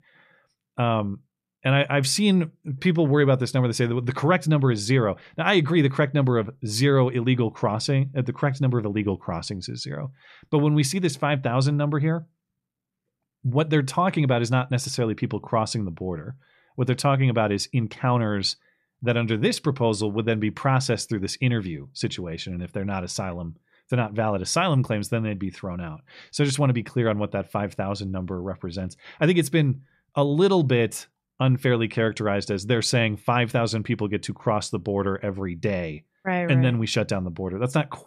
Um, and I, I've seen people worry about this number. They say the, the correct number is zero. Now I agree, the correct number of zero illegal crossing, the correct number of illegal crossings is zero. But when we see this five thousand number here, what they're talking about is not necessarily people crossing the border. What they're talking about is encounters that, under this proposal, would then be processed through this interview situation. And if they're not asylum, if they're not valid asylum claims. Then they'd be thrown out. So I just want to be clear on what that five thousand number represents. I think it's been a little bit. Unfairly characterized as they're saying 5,000 people get to cross the border every day. Right, and right. then we shut down the border. That's not